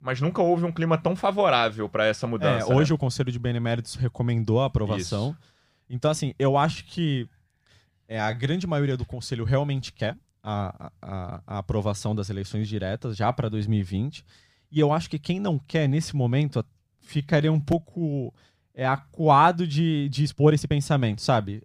mas nunca houve um clima tão favorável para essa mudança. É, hoje né? o Conselho de Beneméritos recomendou a aprovação. Isso. Então, assim, eu acho que. É, a grande maioria do Conselho realmente quer a, a, a aprovação das eleições diretas já para 2020, e eu acho que quem não quer nesse momento ficaria um pouco é, acuado de, de expor esse pensamento, sabe?